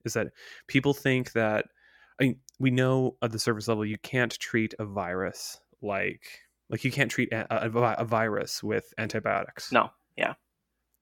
is that people think that I mean, we know at the surface level you can't treat a virus like, like, you can't treat a, a, a virus with antibiotics. No, yeah,